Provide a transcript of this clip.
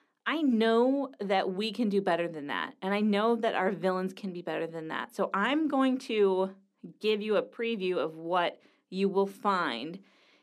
I know that we can do better than that, and I know that our villains can be better than that. So, I'm going to give you a preview of what you will find